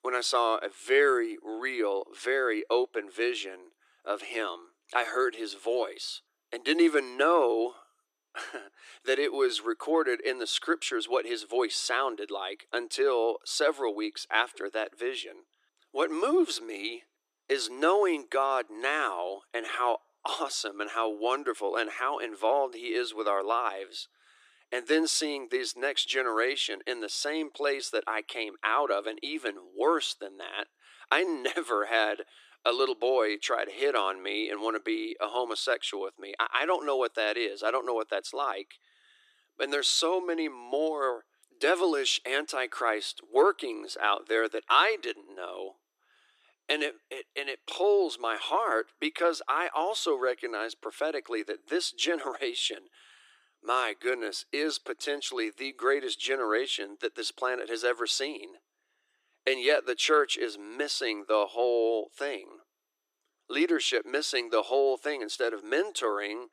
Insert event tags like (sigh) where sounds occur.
when I saw a very real, very open vision of Him. I heard His voice and didn't even know (laughs) that it was recorded in the scriptures what His voice sounded like until several weeks after that vision. What moves me is knowing God now and how. Awesome and how wonderful and how involved he is with our lives, and then seeing these next generation in the same place that I came out of, and even worse than that, I never had a little boy try to hit on me and want to be a homosexual with me. I don't know what that is, I don't know what that's like. And there's so many more devilish antichrist workings out there that I didn't know. And it, it, and it pulls my heart because I also recognize prophetically that this generation, my goodness, is potentially the greatest generation that this planet has ever seen. And yet the church is missing the whole thing. Leadership missing the whole thing. Instead of mentoring,